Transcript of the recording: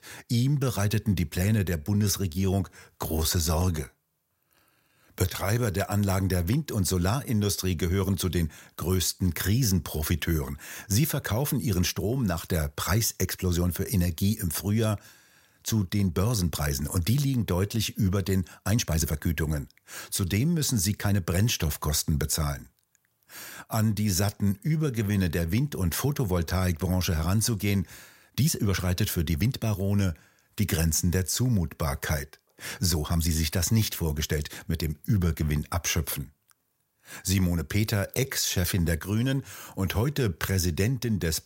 ihm bereiteten die Pläne der Bundesregierung große Sorge. Betreiber der Anlagen der Wind- und Solarindustrie gehören zu den größten Krisenprofiteuren. Sie verkaufen ihren Strom nach der Preisexplosion für Energie im Frühjahr zu den Börsenpreisen, und die liegen deutlich über den Einspeisevergütungen. Zudem müssen sie keine Brennstoffkosten bezahlen. An die satten Übergewinne der Wind- und Photovoltaikbranche heranzugehen, dies überschreitet für die Windbarone die Grenzen der Zumutbarkeit. So haben sie sich das nicht vorgestellt mit dem Übergewinn abschöpfen. Simone Peter, Ex-Chefin der Grünen und heute Präsidentin des